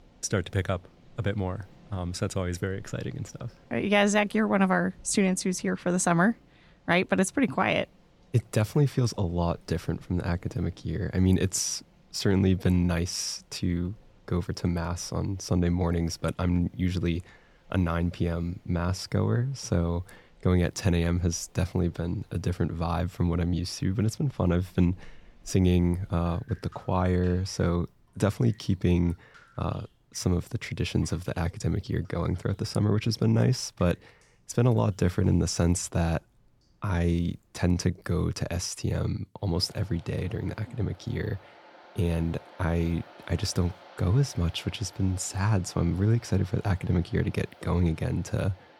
start to pick up a bit more. Um, so that's always very exciting and stuff. All right, yeah, Zach, you're one of our students who's here for the summer, right? But it's pretty quiet. It definitely feels a lot different from the academic year. I mean, it's certainly been nice to go over to Mass on Sunday mornings, but I'm usually a 9 p.m. Mass goer. So going at 10 a.m. has definitely been a different vibe from what I'm used to, but it's been fun. I've been singing uh, with the choir. So definitely keeping uh, some of the traditions of the academic year going throughout the summer, which has been nice, but it's been a lot different in the sense that. I tend to go to STM almost every day during the academic year, and I, I just don't go as much, which has been sad. So I'm really excited for the academic year to get going again to,